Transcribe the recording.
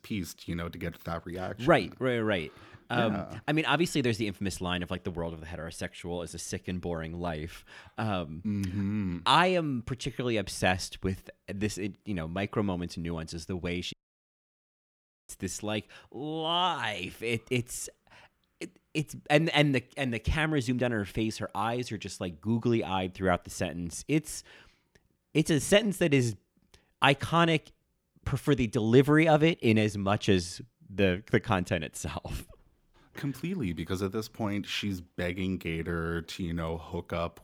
piece, you know, to get that reaction. Right, right, right. Yeah. Um, i mean obviously there's the infamous line of like the world of the heterosexual is a sick and boring life um, mm-hmm. i am particularly obsessed with this it, you know micro moments and nuances the way she it's this like life it, it's it, it's and and the and the camera zoomed down in her face her eyes are just like googly eyed throughout the sentence it's it's a sentence that is iconic for the delivery of it in as much as the the content itself Completely, because at this point, she's begging Gator to, you know, hook up